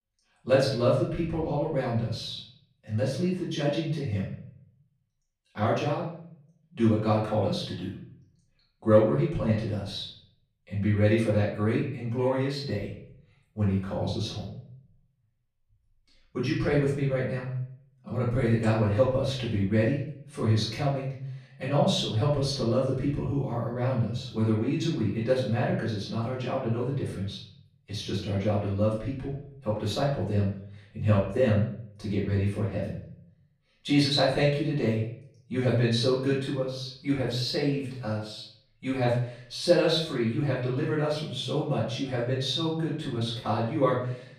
Let's love the people all around us, and let's leave the judging to Him. Our job? Do what God called us to do grow where He planted us, and be ready for that great and glorious day when He calls us home. Would you pray with me right now? I want to pray that God would help us to be ready. For his coming, and also help us to love the people who are around us, whether weeds or wheat. It doesn't matter because it's not our job to know the difference. It's just our job to love people, help disciple them, and help them to get ready for heaven. Jesus, I thank you today. You have been so good to us. You have saved us. You have set us free. You have delivered us from so much. You have been so good to us, God. You are